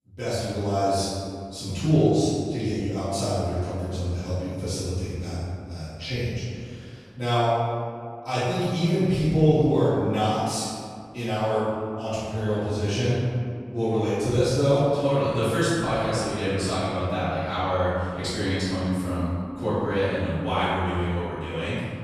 best utilize some tools to get you outside of your comfort zone to help you facilitate that that change. Now, I think even people who are not in our entrepreneurial position will relate to this though. Totally. The first podcast that we did was talking about that like our experience coming from corporate and like why we're doing what we're doing.